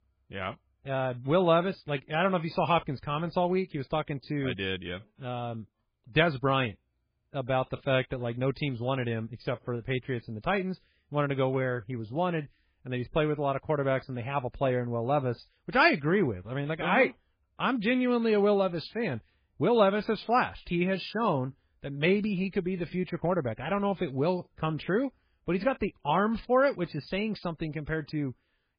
Yeah. Uh Will Levis, like I don't know if you saw Hopkins' comments all week. He was talking to I did, yeah. Um Des Bryant about the fact that like no teams wanted him except for the Patriots and the Titans. He wanted to go where he was wanted, and then he's played with a lot of quarterbacks and they have a player in Will Levis, which I agree with. I mean, like yeah. I, I'm genuinely a Will Levis fan. Will Levis has flashed. He has shown that maybe he could be the future quarterback. I don't know if it will come true. But he's got the arm for it, which is saying something compared to,